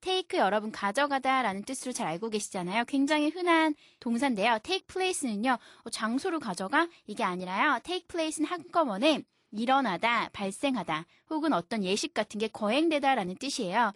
Take 여러분 가져가다 라는 뜻으로 잘 알고 계시잖아요. 굉장히 흔한 동사인데요. Take Place는요. 어, 장소를 가져가? 이게 아니라요. Take Place는 한꺼번에 일어나다, 발생하다, 혹은 어떤 예식 같은 게 거행되다라는 뜻이에요.